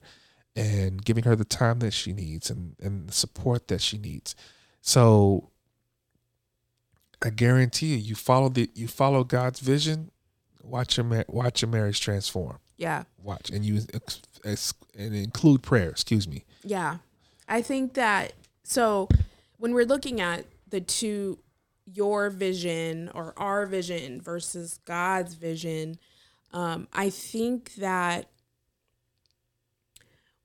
and giving her the time that she needs and, and the support that she needs. So I guarantee you you follow the you follow God's vision, watch a watch your marriage transform. Yeah. Watch. And you ex, ex, and include prayer, excuse me. Yeah. I think that so when we're looking at the two your vision or our vision versus god's vision um, i think that